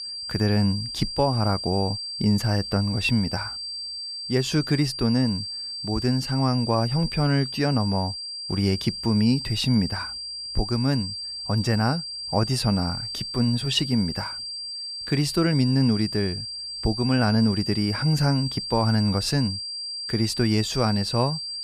그들은 기뻐하라고 인사했던 것입니다. 예수 그리스도는 모든 상황과 형편을 뛰어넘어 우리의 기쁨이 되십니다. 복음은 언제나 어디서나 기쁜 소식입니다. 그리스도를 믿는 우리들, 복음을 아는 우리들이 항상 기뻐하는 것은 그리스도 예수 안에서